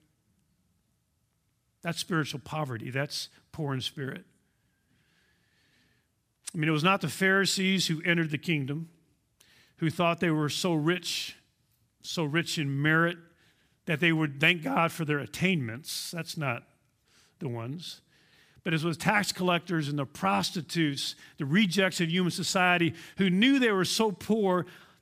That's spiritual poverty. That's poor in spirit. I mean, it was not the Pharisees who entered the kingdom who thought they were so rich, so rich in merit that they would thank God for their attainments. That's not the ones. But it was tax collectors and the prostitutes, the rejects of human society who knew they were so poor